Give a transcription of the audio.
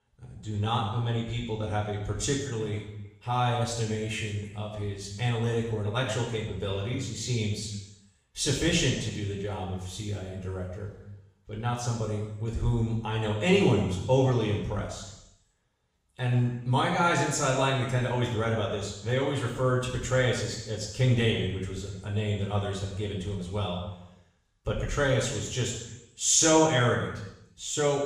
I do not know many people that have a particularly high estimation of his analytic or intellectual capabilities. He seems sufficient to do the job of CIA director, but not somebody with whom I know anyone who's overly impressed. And my guys inside Langley tend to always be right about this. They always referred to Petraeus as, as King David, which was a, a name that others had given to him as well. But Petraeus was just so arrogant, so